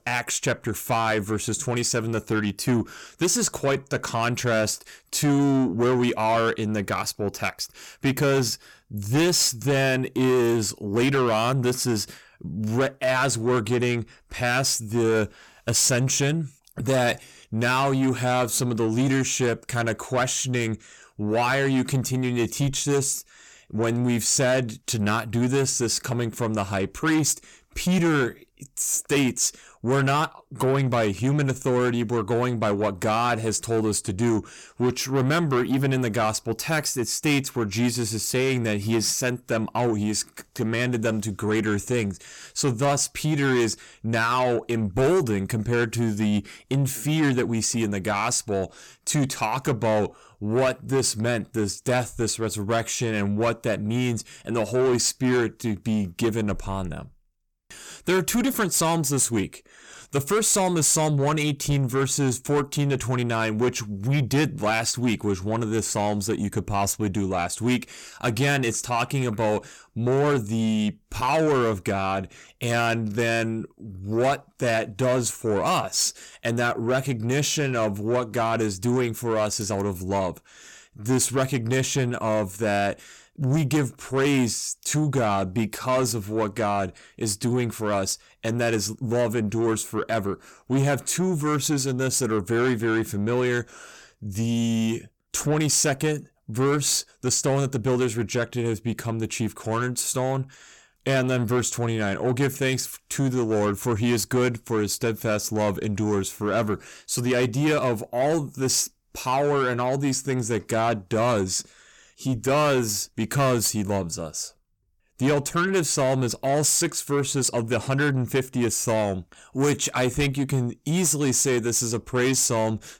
Acts chapter 5, verses 27 to 32. This is quite the contrast to where we are in the gospel text because this then is later on. This is re- as we're getting past the ascension, that now you have some of the leadership kind of questioning why are you continuing to teach this when we've said to not do this, this coming from the high priest. Peter states, we're not going by human authority, we're going by what God has told us to do, which remember, even in the gospel text, it states where Jesus is saying that he has sent them out, he has commanded them to greater things. So thus Peter is now emboldened compared to the in fear that we see in the gospel to talk about what this meant, this death, this resurrection, and what that means, and the Holy Spirit to be given upon them. There are two different psalms this week. The first psalm is Psalm 118 verses 14 to 29, which we did last week was one of the psalms that you could possibly do last week. Again, it's talking about more the power of God and then what that does for us and that recognition of what God is doing for us is out of love. This recognition of that we give praise to God because of what God is doing for us, and that is love endures forever. We have two verses in this that are very, very familiar. The 22nd verse, the stone that the builders rejected has become the chief cornerstone. And then verse 29 Oh, give thanks to the Lord, for he is good, for his steadfast love endures forever. So, the idea of all this power and all these things that God does. He does because he loves us. The alternative psalm is all 6 verses of the 150th psalm, which I think you can easily say this is a praise psalm